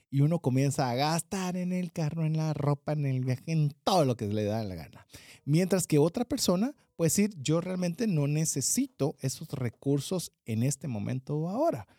y uno comienza a gastar en el carro, en la ropa, en el viaje, en todo lo que le da la gana. Mientras que otra persona puede decir, yo realmente no necesito esos recursos en este momento o ahora.